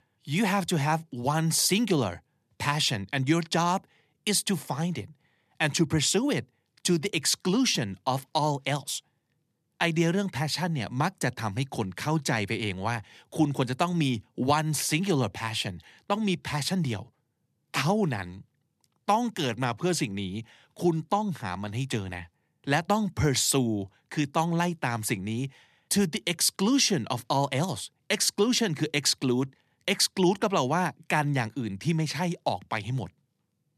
you have to have one singular passion and your job is to find it and to pursue it to the exclusion of all else. ไอเดียเรื่อง passion เนี่ยมักจะทำให้คนเข้าใจไปเองว่าคุณควรจะต้องมี one singular passion ต้องมี passion เดียวเท่านั้นต้องเกิดมาเพื่อสิ่งนี้คุณต้องหามันให้เจอนะและต้อง pursue คือต้องไล่ตามสิ่งนี้ To the exclusion of all else exclusion คือ exclude exclude ก็แปลว่าการอย่างอื่นที่ไม่ใช่ออกไปให้หมด